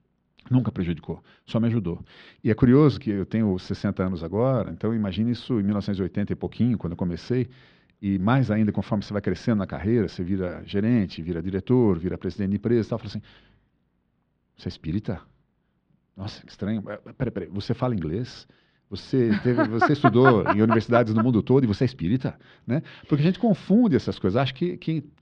nunca prejudicou, só me ajudou. E é curioso que eu tenho 60 anos agora, então imagine isso em 1980 e pouquinho, quando eu comecei. E mais ainda conforme você vai crescendo na carreira, você vira gerente, vira diretor, vira presidente de empresa e tal, assim: Você é espírita? Nossa, que estranho. Pera, pera, você fala inglês? Você, teve, você estudou em universidades no mundo todo e você é espírita? Né? Porque a gente confunde essas coisas. Acho que, que,